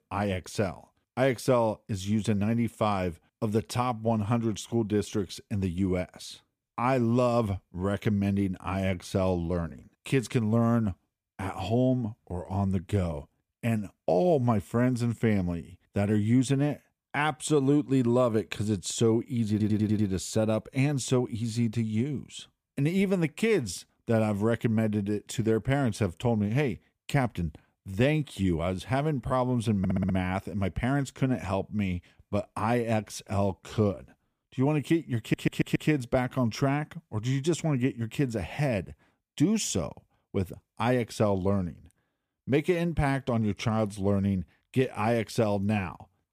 ixl ixl is used in 95 of the top 100 school districts in the u.s i love recommending ixl learning kids can learn at home or on the go. And all my friends and family that are using it absolutely love it because it's so easy to set up and so easy to use. And even the kids that I've recommended it to their parents have told me, hey, Captain, thank you. I was having problems in math and my parents couldn't help me, but IXL could. Do you want to get your kids back on track or do you just want to get your kids ahead? Do so with IXL Learning. Make an impact on your child's learning. Get IXL now,